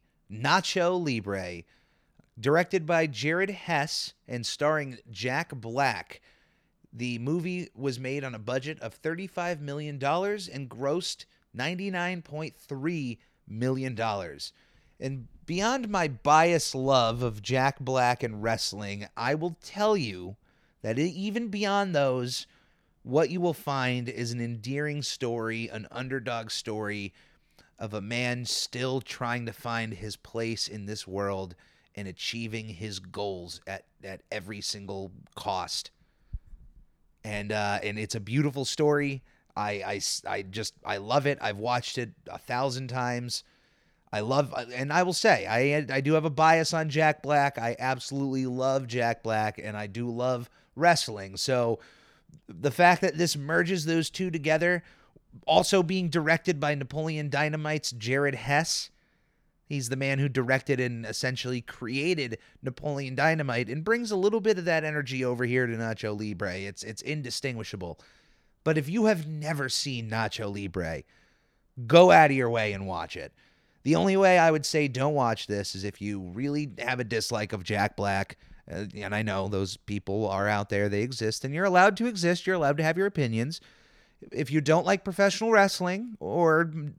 Nacho Libre, directed by Jared Hess and starring Jack Black. The movie was made on a budget of $35 million and grossed $99.3 million. And beyond my biased love of Jack Black and wrestling, I will tell you that even beyond those, what you will find is an endearing story, an underdog story of a man still trying to find his place in this world and achieving his goals at, at every single cost. And, uh, and it's a beautiful story. I, I, I just, I love it. I've watched it a thousand times. I love, and I will say, I, I do have a bias on Jack Black. I absolutely love Jack Black, and I do love wrestling. So the fact that this merges those two together, also being directed by Napoleon Dynamite's Jared Hess, he's the man who directed and essentially created Napoleon Dynamite and brings a little bit of that energy over here to Nacho Libre. It's, it's indistinguishable. But if you have never seen Nacho Libre, go out of your way and watch it. The only way I would say don't watch this is if you really have a dislike of Jack Black. Uh, and I know those people are out there. They exist. And you're allowed to exist. You're allowed to have your opinions. If you don't like professional wrestling or